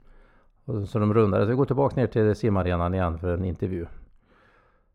Och så de rundade, så vi går tillbaka ner till simarenan igen för en intervju.